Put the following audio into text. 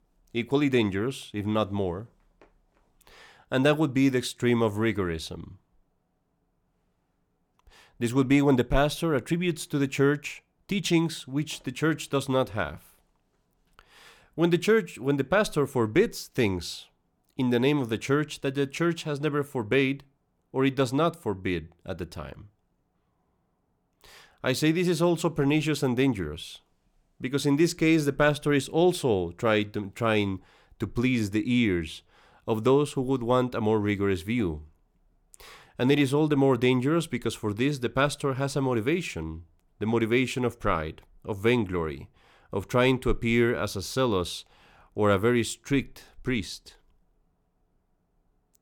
equally dangerous, if not more. And that would be the extreme of rigorism. This would be when the pastor attributes to the church teachings which the church does not have. When the church when the pastor forbids things in the name of the church that the church has never forbade. Or it does not forbid at the time. I say this is also pernicious and dangerous, because in this case the pastor is also try to, trying to please the ears of those who would want a more rigorous view. And it is all the more dangerous because for this the pastor has a motivation the motivation of pride, of vainglory, of trying to appear as a zealous or a very strict priest